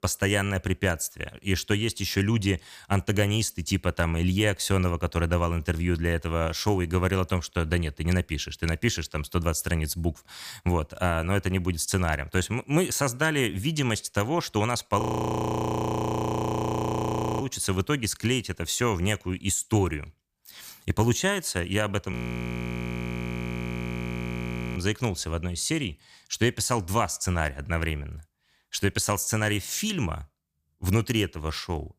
постоянное препятствие. И что есть еще люди-антагонисты, типа там Илье Аксенова, который давал интервью для этого шоу и говорил о том, что да нет, ты не напишешь, ты напишешь там 120 страниц букв, вот, но это не будет сценарием. То есть мы создали видимость того, что у нас получится в итоге склеить это все в некую историю. И получается, я об этом заикнулся в одной из серий, что я писал два сценария одновременно. Что я писал сценарий фильма внутри этого шоу